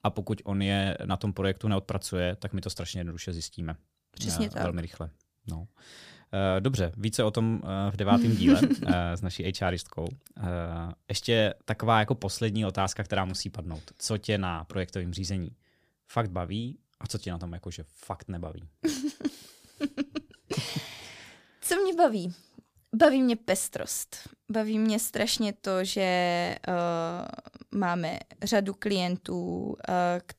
A pokud on je na tom projektu neodpracuje, tak my to strašně jednoduše zjistíme. Přesně e, tak. Velmi rychle. No. Dobře, více o tom v devátém díle s naší hr Ještě taková jako poslední otázka, která musí padnout. Co tě na projektovém řízení fakt baví a co tě na tom jakože fakt nebaví? Co mě baví? Baví mě pestrost. Baví mě strašně to, že máme řadu klientů,